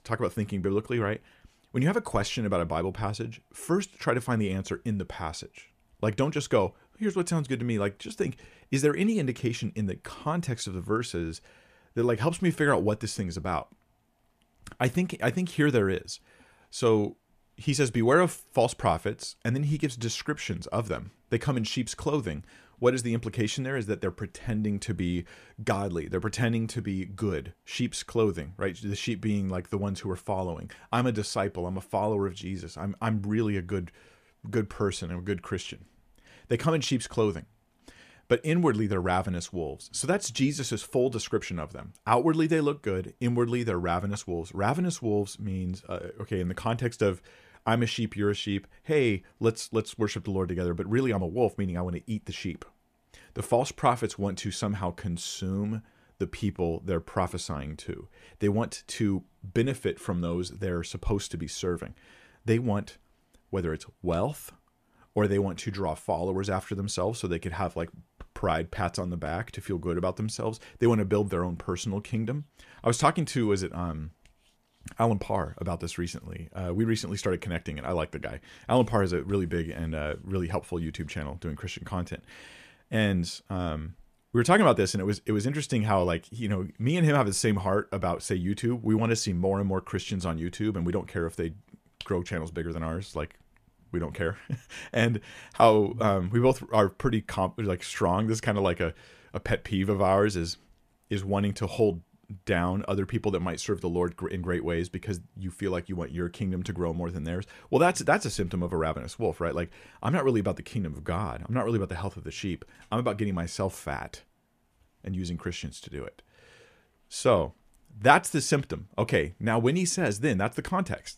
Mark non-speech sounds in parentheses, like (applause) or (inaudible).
talk about thinking biblically, right? When you have a question about a Bible passage, first try to find the answer in the passage. Like, don't just go. Here's what sounds good to me. Like, just think: Is there any indication in the context of the verses that like helps me figure out what this thing is about? I think I think here there is. So he says, beware of false prophets, and then he gives descriptions of them. They come in sheep's clothing. What is the implication there is that they're pretending to be godly. They're pretending to be good sheep's clothing, right? The sheep being like the ones who are following. I'm a disciple, I'm a follower of Jesus. I'm I'm really a good good person, I'm a good Christian. They come in sheep's clothing. But inwardly they're ravenous wolves. So that's Jesus's full description of them. Outwardly they look good, inwardly they're ravenous wolves. Ravenous wolves means uh, okay, in the context of I'm a sheep, you're a sheep. Hey, let's let's worship the Lord together, but really I'm a wolf meaning I want to eat the sheep. The false prophets want to somehow consume the people they're prophesying to. They want to benefit from those they're supposed to be serving. They want, whether it's wealth, or they want to draw followers after themselves so they could have like pride pats on the back to feel good about themselves. They want to build their own personal kingdom. I was talking to was it um Alan Parr about this recently. Uh, we recently started connecting, and I like the guy. Alan Parr is a really big and uh, really helpful YouTube channel doing Christian content and um we were talking about this and it was it was interesting how like you know me and him have the same heart about say youtube we want to see more and more christians on youtube and we don't care if they grow channels bigger than ours like we don't care (laughs) and how um we both are pretty comp- like strong this is kind of like a a pet peeve of ours is is wanting to hold down other people that might serve the lord in great ways because you feel like you want your kingdom to grow more than theirs well that's that's a symptom of a ravenous wolf right like i'm not really about the kingdom of god i'm not really about the health of the sheep i'm about getting myself fat and using christians to do it so that's the symptom okay now when he says then that's the context